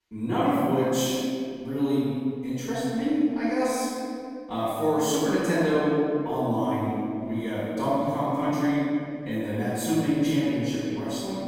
none of which really interest me, I guess. Uh, for super nintendo online we have donkey kong country and the natsume championship wrestling